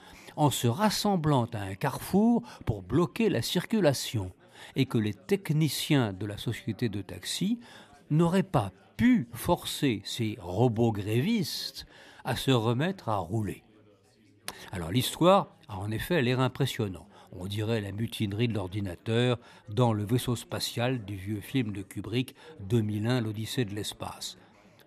en se rassemblant à un carrefour pour bloquer la circulation, et que les techniciens de la société de taxis n'auraient pas pu forcer ces robots grévistes à se remettre à rouler. Alors l'histoire a en effet l'air impressionnant, on dirait la mutinerie de l'ordinateur dans le vaisseau spatial du vieux film de Kubrick 2001, l'Odyssée de l'espace.